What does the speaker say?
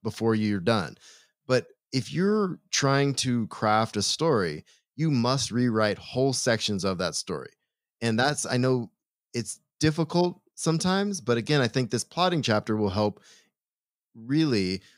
before you're done but if you're trying to craft a story you must rewrite whole sections of that story and that's i know it's difficult sometimes but again i think this plotting chapter will help really